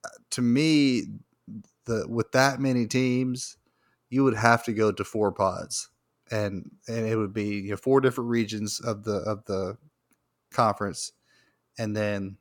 to me, the with that many teams you would have to go to four pods and, and it would be you know, four different regions of the, of the conference. And then